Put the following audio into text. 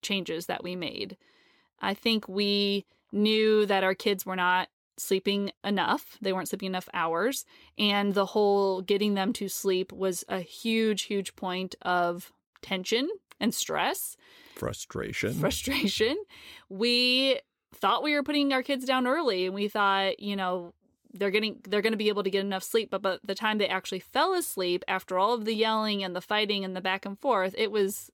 changes that we made. I think we knew that our kids were not sleeping enough. They weren't sleeping enough hours, and the whole getting them to sleep was a huge huge point of tension and stress. Frustration. Frustration. We thought we were putting our kids down early and we thought you know they're getting they're going to be able to get enough sleep but by the time they actually fell asleep after all of the yelling and the fighting and the back and forth it was